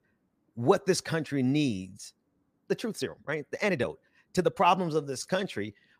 what this country needs the truth serum, right? The antidote to the problems of this country